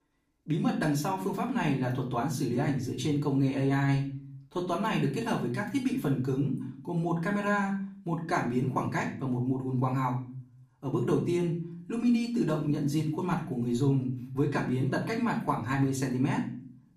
Bí mật đằng sau phương pháp này là thuật toán xử lý ảnh dựa trên công nghệ AI. Thuật toán này được kết hợp với các thiết bị phần cứng gồm một camera, một cảm biến khoảng cách và một mô đun quang học. Ở bước đầu tiên, Lumini tự động nhận diện khuôn mặt của người dùng với cảm biến đặt cách mặt khoảng 20 cm.